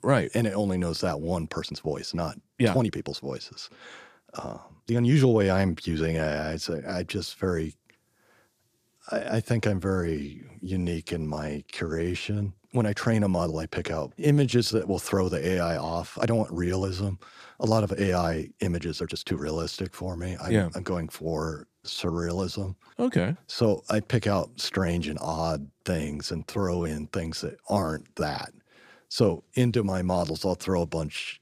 Right. And it only knows that one person's voice, not yeah. 20 people's voices. Uh, the unusual way I'm using AI, it's a, I just very I think I'm very unique in my curation. When I train a model, I pick out images that will throw the AI off. I don't want realism. A lot of AI images are just too realistic for me. I'm, yeah. I'm going for surrealism. Okay. So I pick out strange and odd things and throw in things that aren't that. So into my models, I'll throw a bunch.